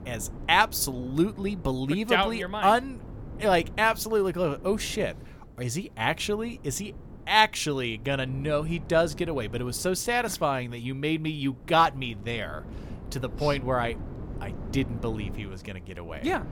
as absolutely believably Put your mind. un like absolutely global. oh shit is he actually is he Actually, gonna know he does get away, but it was so satisfying that you made me, you got me there, to the point where I, I didn't believe he was gonna get away.